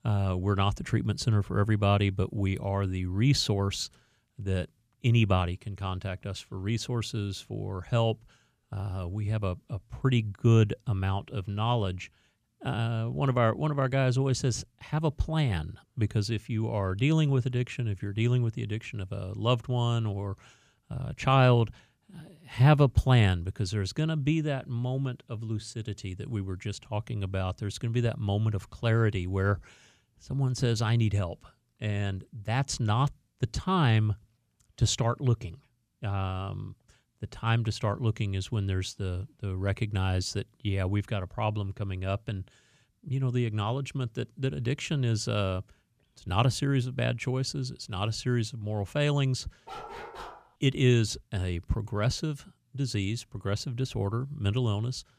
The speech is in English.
Uh, we're not the treatment center for everybody, but we are the resource that anybody can contact us for resources, for help. Uh, we have a, a pretty good amount of knowledge. Uh, one, of our, one of our guys always says, Have a plan, because if you are dealing with addiction, if you're dealing with the addiction of a loved one, or uh, child have a plan because there's going to be that moment of lucidity that we were just talking about there's going to be that moment of clarity where someone says i need help and that's not the time to start looking um, the time to start looking is when there's the the recognize that yeah we've got a problem coming up and you know the acknowledgement that that addiction is uh, it's not a series of bad choices it's not a series of moral failings it is a progressive disease, progressive disorder, mental illness